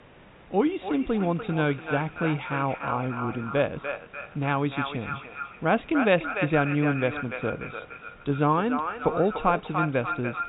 or you simply want to know exactly how I would invest, now is your chance. Rask Invest is our new investment service. Designed for all types of investors